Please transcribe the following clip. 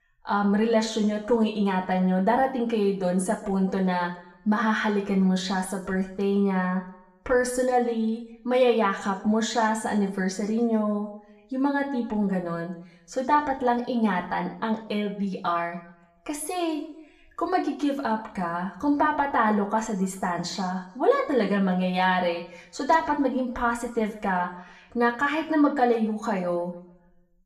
um, relasyon niyo at kung iingatan niyo, darating kayo doon sa punto na mahahalikan mo siya sa birthday niya. Personally, mayayakap mo siya sa anniversary niyo. Yung mga tipong ganun. So, dapat lang ingatan ang LDR. Kasi kung mag-give up ka, kung papatalo ka sa distansya, wala talaga mangyayari. So, dapat maging positive ka na kahit na magkalayo kayo,